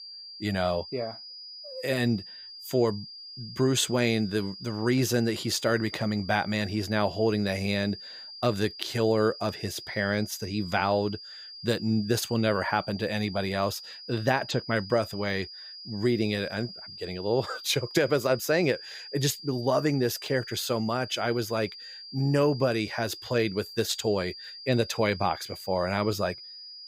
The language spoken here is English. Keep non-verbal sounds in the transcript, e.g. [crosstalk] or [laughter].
you know. Yeah. And for Bruce Wayne, the the reason that he started becoming Batman, he's now holding the hand of the killer of his parents that he vowed that n- this will never happen to anybody else that took my breath away reading it and I'm, I'm getting a little [laughs] choked up as i'm saying it and just loving this character so much i was like nobody has played with this toy in the toy box before and i was like